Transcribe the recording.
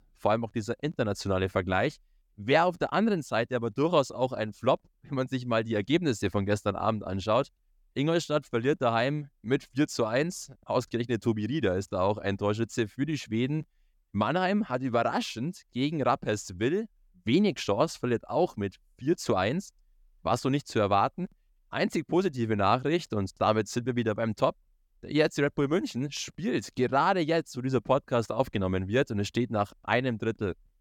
vor allem auch dieser internationale Vergleich. Wäre auf der anderen Seite aber durchaus auch ein Flop, wenn man sich mal die Ergebnisse von gestern Abend anschaut. Ingolstadt verliert daheim mit 4 zu 1, ausgerechnet Tobi Rieder ist da auch ein Torschütze für die Schweden. Mannheim hat überraschend gegen Rapperswil wenig Chance, verliert auch mit 4 zu 1, was so nicht zu erwarten. Einzig positive Nachricht und damit sind wir wieder beim Top. Jetzt Red Bull München spielt, gerade jetzt, wo dieser Podcast aufgenommen wird und es steht nach einem Drittel